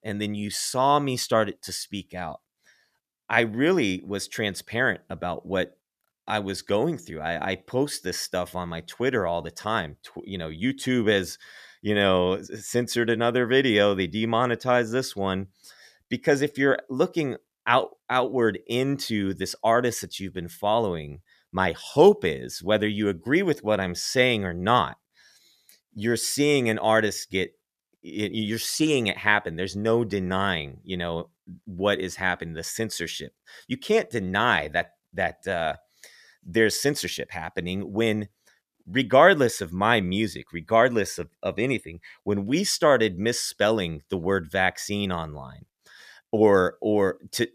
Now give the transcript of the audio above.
and then you saw me started to speak out, I really was transparent about what i was going through I, I post this stuff on my twitter all the time you know youtube has you know censored another video they demonetize this one because if you're looking out outward into this artist that you've been following my hope is whether you agree with what i'm saying or not you're seeing an artist get you're seeing it happen there's no denying you know what is happening the censorship you can't deny that that uh there's censorship happening when, regardless of my music, regardless of, of anything, when we started misspelling the word vaccine online or or to